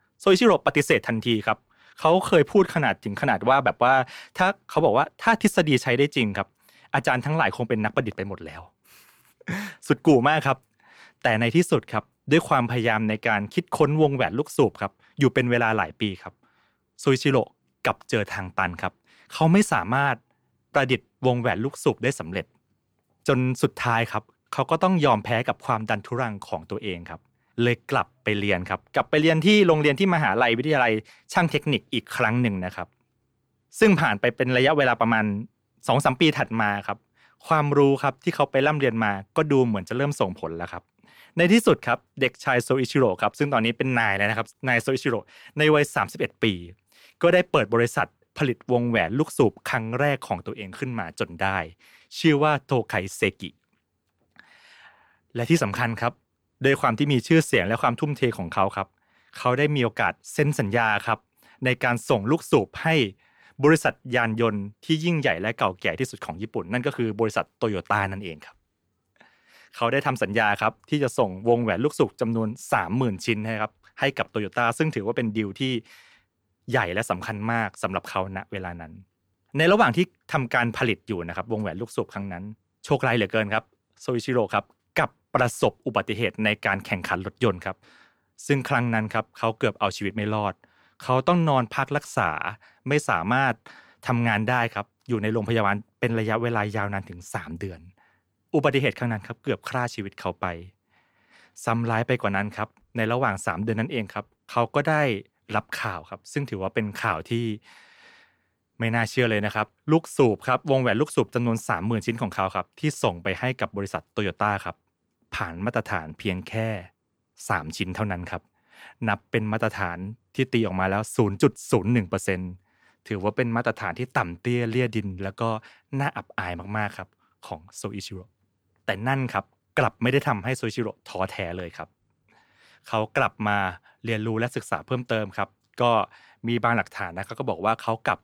โซชิโรปฏิเสธทันทีครับเขาเคยพูดขนาดถึงขนาดว่าแบบว่าถ้าเขาบอกว่าถ้าทฤษฎีใช้ได้จริงครับอาจารย์ทั้งหลายคงเป็นนักประดิษฐ์ไปหมดแล้วสุดกู่มากครับแต่ในที่สุดครับด้วยความพยายามในการคิดค้นวงแหวนลูกสูบครับอยู่เป็นเวลาหลายปีครับซุยชิโร่กับเจอทางตันครับเขาไม่สามารถประดิษฐ์วงแหวนลูกสูบได้สําเร็จจนสุดท้ายครับเขาก็ต้องยอมแพ้กับความดันทุรังของตัวเองครับเลยกลับไปเรียนครับกลับไปเรียนที่โรงเรียนที่มหาวิทยาลัยช่างเทคนิคอีกครั้งหนึ่งนะครับซึ่งผ่านไปเป็นระยะเวลาประมาณสองสามปีถัดมาครับความรู้ครับที่เขาไปร่ำเรียนมาก็ดูเหมือนจะเริ่มส่งผลแล้วครับในที่สุดครับเด็กชายโซอิชิโร่ครับซึ่งตอนนี้เป็นนายแล้วนะครับนายโซอิชิโร่ในวัย31ปีก็ได้เปิดบริษัทผลิตวงแหวนลูกสูบครั้งแรกของตัวเองขึ้นมาจนได้ชื่อว่าโทไคเซกิและที่สำคัญครับโดยความที่มีชื่อเสียงและความทุ่มเทของเขาครับเขาได้มีโอกาสเซ็นสัญญาครับในการส่งลูกสูบให้บริษัทยานยนต์ที่ยิ่งใหญ่และเก่าแก่ที่สุดของญี่ปุ่นนั่นก็คือบริษัทโตโยตานั่นเองครับเขาได้ทําสัญญาครับที่จะส่งวงแหวนลูกสุกจํานวนสามหมื่นชิ้นนะครับให้กับโตโยต้าซึ่งถือว่าเป็นดีลที่ใหญ่และสําคัญมากสําหรับเขาณเวลานั้นในระหว่างที่ทําการผลิตอยู่นะครับวงแหวนลูกสุกครั้งนั้นโชคร้ายเหลือเกินครับโซยิชิโรครับกับประสบอุบัติเหตุในการแข่งขันรถยนต์ครับซึ่งครั้งนั้นครับเขาเกือบเอาชีวิตไม่รอดเขาต้องนอนพักรักษาไม่สามารถทํางานได้ครับอยู่ในโรงพยาบาลเป็นระยะเวลายาวนานถึง3เดือนอุบัติเหตุครั้งนั้นครับเกือบฆ่าชีวิตเขาไปซ้าร้ายไปกว่านั้นครับในระหว่าง3เดือนนั่นเองครับเขาก็ได้รับข่าวครับซึ่งถือว่าเป็นข่าวที่ไม่น่าเชื่อเลยนะครับลูกสูบครับวงแหวนลูกสูบจานวน3 0,000ืนชิ้นของเขาครับที่ส่งไปให้กับบริษัทโตโยต้าครับผ่านมาตรฐานเพียงแค่3ชิ้นเท่านั้นครับนับเป็นมาตรฐานที่ตีออกมาแล้ว0.01ถือว่าเป็นมาตรฐานที่ต่ำเตี้ยเลียดินแล้วก็หน้าอับอายมากๆครับของโซอิชิโร่แต่นั่นครับกลับไม่ได้ทำให้โซอิชิโร่ท้อแท้เลยครับเขากลับมาเรียนรู้และศึกษาเพิ่มเติมครับก็มีบางหลักฐานนะครับก็บอกว่าเขากลับ